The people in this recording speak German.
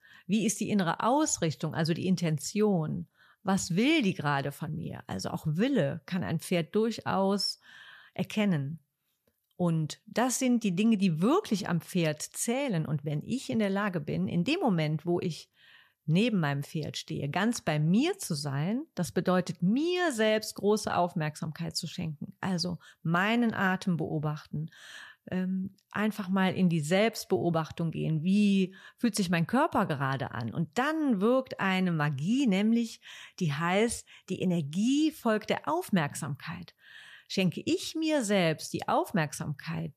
Wie ist die innere Ausrichtung, also die Intention? Was will die gerade von mir? Also auch Wille kann ein Pferd durchaus erkennen. Und das sind die Dinge, die wirklich am Pferd zählen. Und wenn ich in der Lage bin, in dem Moment, wo ich neben meinem Pferd stehe, ganz bei mir zu sein, das bedeutet, mir selbst große Aufmerksamkeit zu schenken. Also meinen Atem beobachten, einfach mal in die Selbstbeobachtung gehen, wie fühlt sich mein Körper gerade an. Und dann wirkt eine Magie, nämlich die heißt, die Energie folgt der Aufmerksamkeit. Schenke ich mir selbst die Aufmerksamkeit,